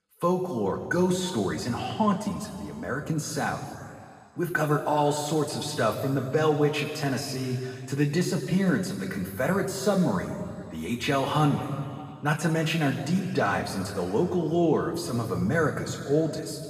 folklore, ghost stories, and hauntings of the American South. We've covered all sorts of stuff from the Bell Witch of Tennessee to the disappearance of the Confederate submarine, the H.L. Hunley, not to mention our deep dives into the local lore of some of America's oldest.